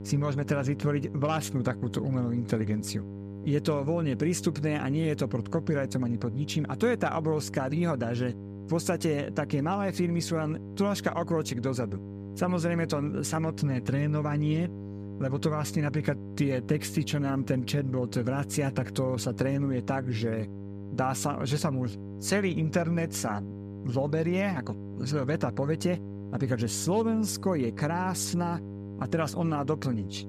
si môžeme teraz vytvoriť vlastnú takúto umelú inteligenciu je to voľne prístupné a nie je to pod copyrightom ani pod ničím. A to je tá obrovská výhoda, že v podstate také malé firmy sú len troška okročík dozadu. Samozrejme to samotné trénovanie, lebo to vlastne napríklad tie texty, čo nám ten chatbot vracia, tak to sa trénuje tak, že, dá sa, že sa mu celý internet sa zoberie, ako veta povete, napríklad, že Slovensko je krásna a teraz on má doplniť,